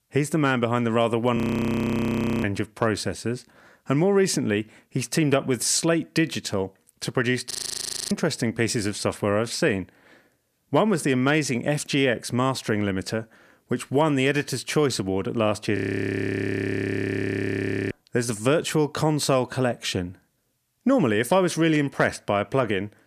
He's the man behind the rather wonderful range of processors, and more recently, he's teamed up with Slate Digital to produce two interesting pieces of software I've seen. One was the amazing FGX Mastering Limiter, which won the Editor's Choice Award at last year's there's the Virtual Console Collection. Normally, if I was really impressed by a plugin,